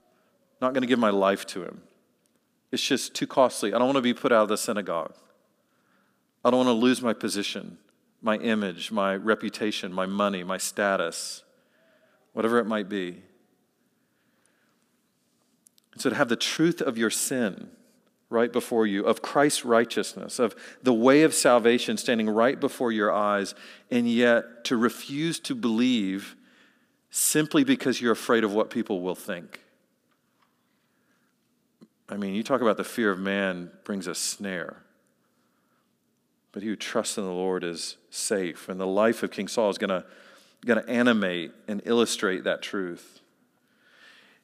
not going to give my life to him. It's just too costly. I don't want to be put out of the synagogue. I don't want to lose my position, my image, my reputation, my money, my status, whatever it might be. So, to have the truth of your sin right before you, of Christ's righteousness, of the way of salvation standing right before your eyes, and yet to refuse to believe simply because you're afraid of what people will think. I mean, you talk about the fear of man brings a snare. But he who trusts in the Lord is safe. And the life of King Saul is going to animate and illustrate that truth.